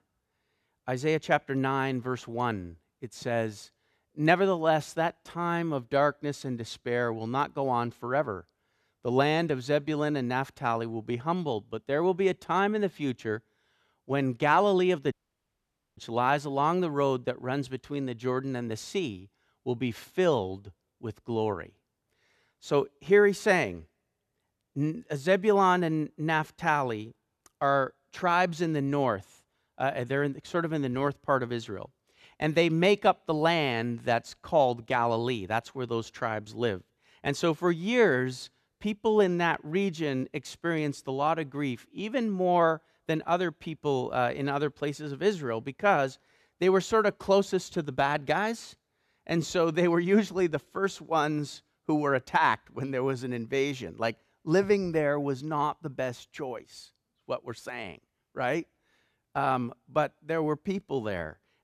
Isaiah chapter 9, verse 1. It says, Nevertheless, that time of darkness and despair will not go on forever. The land of Zebulun and Naphtali will be humbled, but there will be a time in the future when Galilee of the which lies along the road that runs between the Jordan and the sea, will be filled with glory. So here he's saying, zebulon and naphtali are tribes in the north uh, they're in, sort of in the north part of israel and they make up the land that's called galilee that's where those tribes live and so for years people in that region experienced a lot of grief even more than other people uh, in other places of israel because they were sort of closest to the bad guys and so they were usually the first ones who were attacked when there was an invasion like living there was not the best choice is what we're saying right um, but there were people there